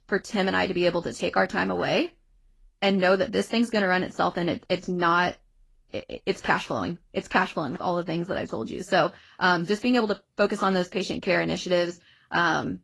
for tim and i to be able to take our time away and know that this thing's going to run itself and it, it's not it, it's cash flowing it's cash flowing with all the things that i've told you so um, just being able to focus on those patient care initiatives um,